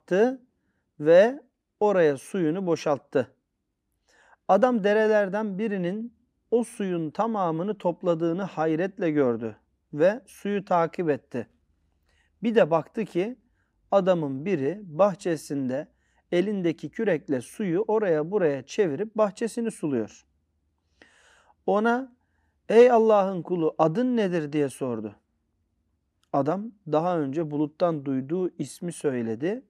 ve oraya suyunu boşalttı. Adam derelerden birinin o suyun tamamını topladığını hayretle gördü ve suyu takip etti. Bir de baktı ki adamın biri bahçesinde elindeki kürekle suyu oraya buraya çevirip bahçesini suluyor. Ona "Ey Allah'ın kulu, adın nedir?" diye sordu. Adam daha önce buluttan duyduğu ismi söyledi.